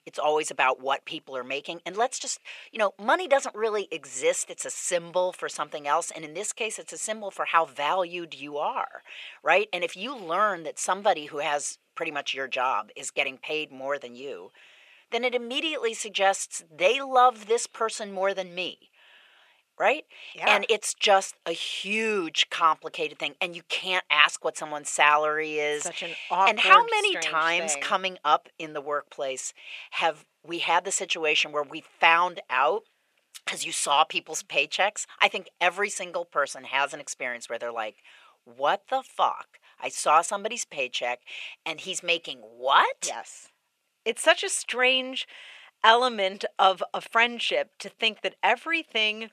it's always about what people are making. And let's just, you know, money doesn't really exist. It's a symbol for something else, and in this case it's a symbol for how valued you are, right? And if you learn that somebody who has pretty much your job is getting paid more than you, then it immediately suggests they love this person more than me. Right, yeah. and it's just a huge, complicated thing, and you can't ask what someone's salary is. Such an awkward, And how many times, thing. coming up in the workplace, have we had the situation where we found out because you saw people's paychecks? I think every single person has an experience where they're like, "What the fuck? I saw somebody's paycheck, and he's making what?" Yes, it's such a strange element of a friendship to think that everything